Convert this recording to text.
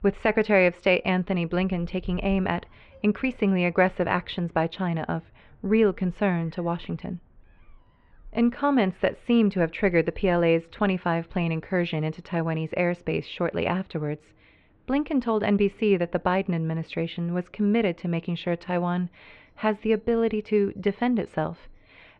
with Secretary of State Anthony Blinken taking aim at increasingly aggressive actions by China of real concern to Washington. In comments that seem to have triggered the PLA's 25 plane incursion into Taiwanese airspace shortly afterwards, Blinken told NBC that the Biden administration was committed to making sure Taiwan has the ability to defend itself